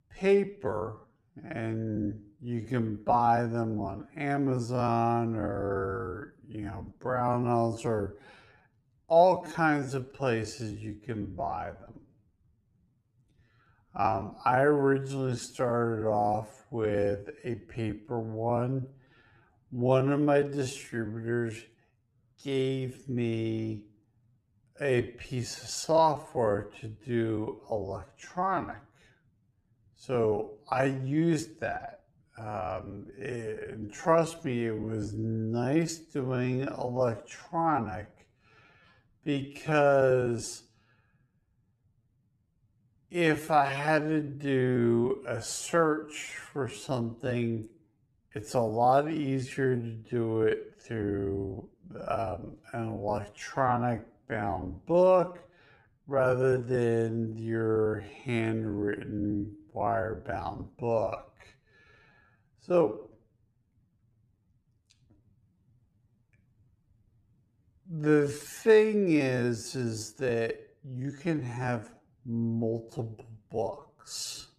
paper and you can buy them on Amazon or you know, brownells or all kinds of places you can buy them. Um, I originally started off with a paper one. One of my distributors gave me a piece of software to do electronic. So I used that. Um, it, and trust me, it was nice doing electronic because if I had to do a search for something, it's a lot easier to do it through um, an electronic bound book rather than your handwritten wire bound book. So the thing is, is that you can have multiple books.